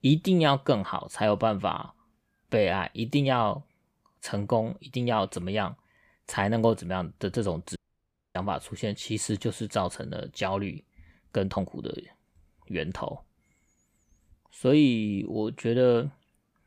一定要更好才有办法被爱，一定要成功，一定要怎么样才能够怎么样的这种执想法出现，其实就是造成了焦虑跟痛苦的源头。所以我觉得，